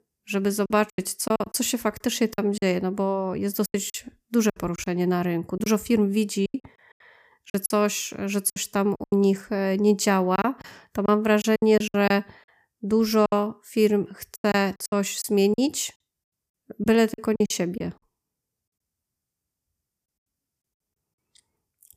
żeby zobaczyć, co, co się faktycznie tam dzieje, no bo jest dosyć duże poruszenie na rynku. Dużo firm widzi, że coś, że coś tam u nich nie działa. To mam wrażenie, że dużo firm chce coś zmienić, byle tylko nie siebie.